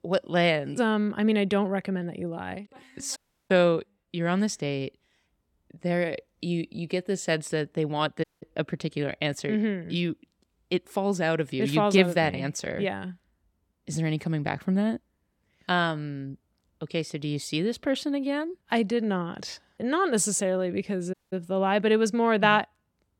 what lands. Um, I mean, I don't recommend that you lie. So you're on this date there you you get the sense that they want the, a particular answer mm-hmm. you it falls out of you it you give that answer me. yeah is there any coming back from that um okay so do you see this person again i did not not necessarily because of the lie but it was more that